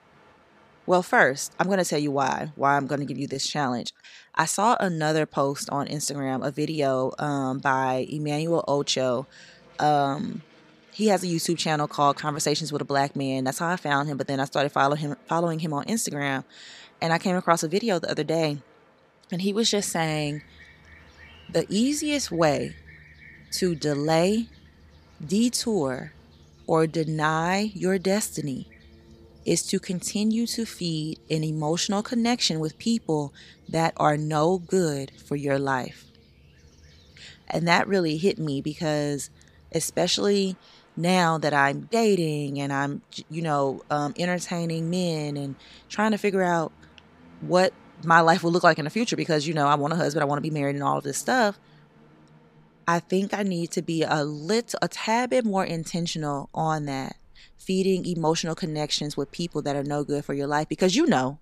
well first i'm going to tell you why why i'm going to give you this challenge i saw another post on instagram a video um, by emmanuel ocho um, he has a youtube channel called conversations with a black man that's how i found him but then i started following him following him on instagram and I came across a video the other day, and he was just saying the easiest way to delay, detour, or deny your destiny is to continue to feed an emotional connection with people that are no good for your life. And that really hit me because, especially now that I'm dating and I'm, you know, um, entertaining men and trying to figure out what my life will look like in the future because you know I want a husband I want to be married and all of this stuff I think I need to be a little a tad bit more intentional on that feeding emotional connections with people that are no good for your life because you know